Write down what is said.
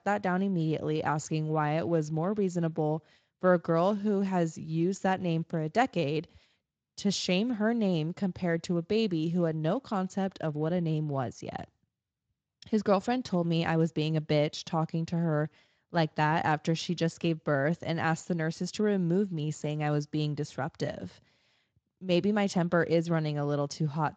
that down immediately asking why it was more reasonable for a girl who has used that name for a decade to shame her name compared to a baby who had no concept of what a name was yet. His girlfriend told me I was being a bitch talking to her like that after she just gave birth and asked the nurses to remove me, saying I was being disruptive. Maybe my temper is running a little too hot,